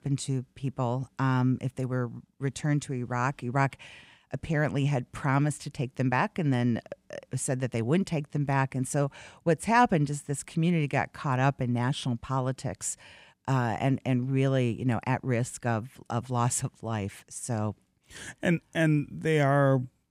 to people um, if they were returned to Iraq. Iraq apparently had promised to take them back and then said that they wouldn't take them back. And so what's happened is this community got caught up in national politics. Uh, and and really, you know, at risk of, of loss of life. So, and and they are